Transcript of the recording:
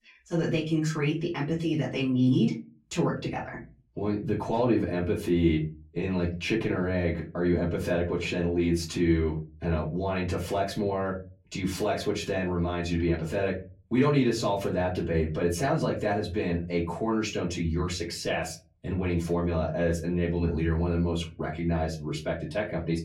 so that they can create the empathy that they need to work together. Well, the quality of empathy in like chicken or egg. Are you empathetic, which then leads to know, wanting to flex more? Do you flex, which then reminds you to be empathetic? We don't need to solve for that debate, but it sounds like that has been a cornerstone to your success and winning formula as an enablement leader and one of the most recognized and respected tech companies.